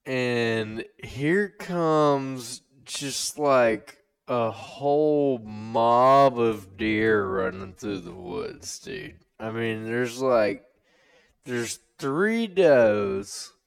and here comes just like a whole mob of deer running through the woods dude i mean there's like there's three does